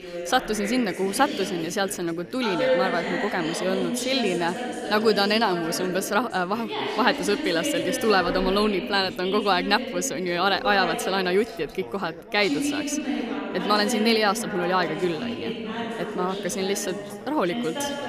, sattusin sinna , kuhu sattusin ja sealt see nagu tuli , nii et ma arvan , et mu kogemus ei olnud selline , nagu ta on enamus umbes vahetusõpilastel , kes tulevad oma Lonely Planet on kogu aeg näpus , onju , ja aja- , ajavad seal aina jutti , et kõik kohad käidud saaks . et ma olen siin neli aastat , mul oli et ma hakkasin lihtsalt rahulikult